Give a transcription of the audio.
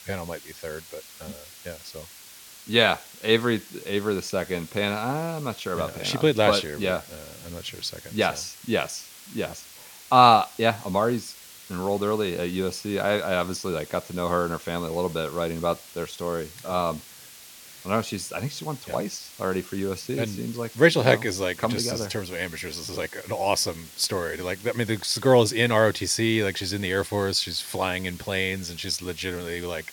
panel might be third but uh, yeah so yeah avery avery the second pan i'm not sure about yeah, Pano, she played last but year yeah but, uh, i'm not sure second yes so. yes yes uh yeah amari's enrolled early at usc I, I obviously like got to know her and her family a little bit writing about their story um I know, she's I think she won twice yeah. already for USC. And it seems like Rachel you know, Heck is like just together. in terms of amateurs, this is like an awesome story. Like I mean, this girl is in ROTC, like she's in the Air Force, she's flying in planes, and she's legitimately like